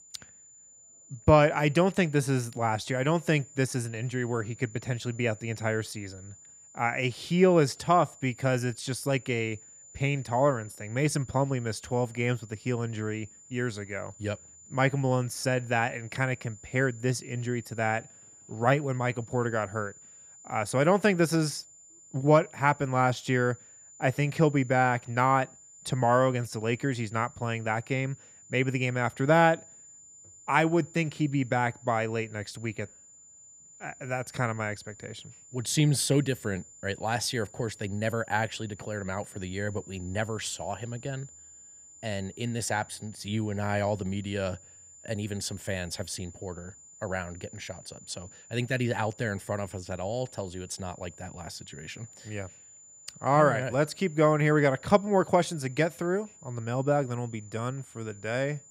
but I don't think this is last year. I don't think this is an injury where he could potentially be out the entire season. Uh, a heel is tough because it's just like a pain tolerance thing. Mason Plumlee missed 12 games with a heel injury years ago. Yep. Michael Malone said that and kind of compared this injury to that right when Michael Porter got hurt. Uh, so I don't think this is what happened last year. I think he'll be back, not tomorrow against the Lakers. He's not playing that game. Maybe the game after that. I would think he'd be back by late next week. That's kind of my expectation. Which seems so different, right? Last year, of course, they never actually declared him out for the year, but we never saw him again. And in this absence, you and I, all the media, and even some fans have seen Porter around getting shots up. So I think that he's out there in front of us at all tells you it's not like that last situation. Yeah. All, all right. right. Let's keep going here. We got a couple more questions to get through on the mailbag, then we'll be done for the day.